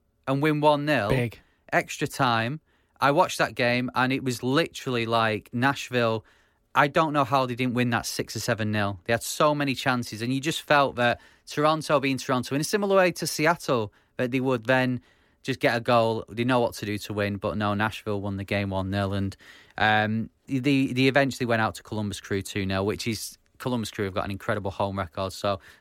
and win 1-0, Big. extra time. I watched that game and it was literally like Nashville... I don't know how they didn't win that six or seven nil. They had so many chances, and you just felt that Toronto being Toronto in a similar way to Seattle, that they would then just get a goal. They know what to do to win, but no, Nashville won the game one nil, and um, they, they eventually went out to Columbus Crew two nil, which is Columbus Crew have got an incredible home record, so